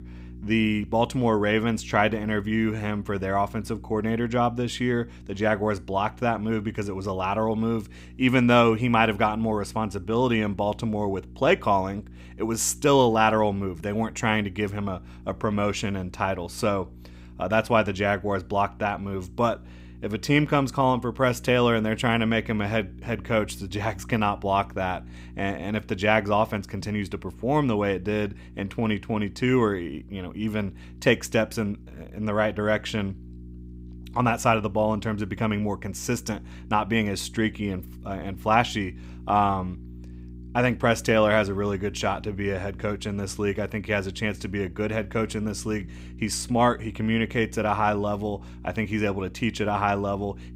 the Baltimore Ravens tried to interview him for their offensive coordinator job this year. The Jaguars blocked that move because it was a lateral move. Even though he might have gotten more responsibility in Baltimore with play calling, it was still a lateral move. They weren't trying to give him a, a promotion and title. So uh, that's why the Jaguars blocked that move. But if a team comes calling for Press Taylor and they're trying to make him a head head coach, the Jags cannot block that. And, and if the Jags offense continues to perform the way it did in 2022, or you know even take steps in in the right direction on that side of the ball in terms of becoming more consistent, not being as streaky and uh, and flashy. um, I think Press Taylor has a really good shot to be a head coach in this league. I think he has a chance to be a good head coach in this league. He's smart. He communicates at a high level. I think he's able to teach at a high level.